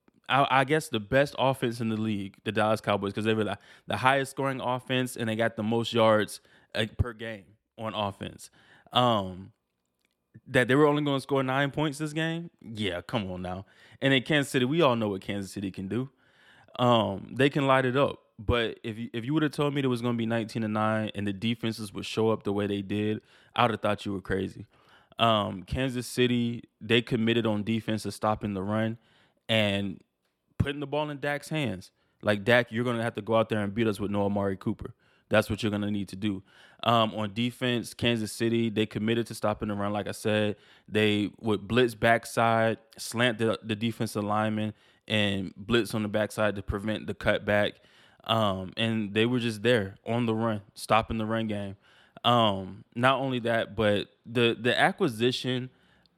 the, I, I guess the best offense in the league, the Dallas Cowboys, because they were the, the highest-scoring offense, and they got the most yards per game on offense. Um, that they were only going to score nine points this game? Yeah, come on now. And in Kansas City, we all know what Kansas City can do. Um, they can light it up. But if you, if you would have told me there was going to be nineteen to nine and the defenses would show up the way they did, I would have thought you were crazy. Um, Kansas City they committed on defense to stopping the run and putting the ball in Dak's hands. Like Dak, you're going to have to go out there and beat us with Noah Amari Cooper. That's what you're going to need to do um, on defense. Kansas City they committed to stopping the run. Like I said, they would blitz backside, slant the, the defensive lineman, and blitz on the backside to prevent the cutback. Um, and they were just there on the run, stopping the run game. Um, not only that, but the, the acquisition